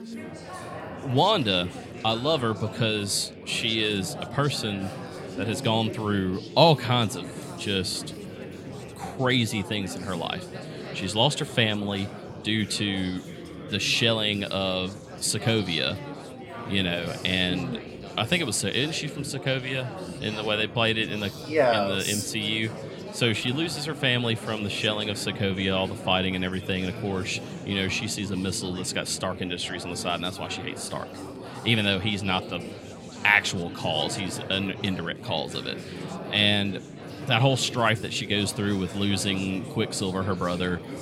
Wanda, I love her because she is a person that has gone through all kinds of just crazy things in her life. She's lost her family due to the shelling of Sokovia, you know. And mm-hmm. I think it was, so, isn't she from Sokovia in the way they played it in the, yes. in the MCU? So she loses her family from the shelling of Sokovia, all the fighting and everything. And of course, you know, she sees a missile that's got Stark Industries on the side. And that's why she hates Stark, even though he's not the actual cause, he's an indirect cause of it. And. That whole strife that she goes through with losing Quicksilver, her brother,